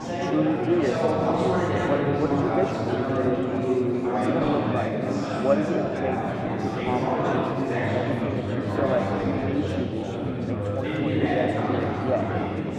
to truly do this. To know what what is your vision for 2020. What's it going to look like, and what is it going to take to accomplish? Everything that you feel like you need to this year. Make 2020 the best year yet.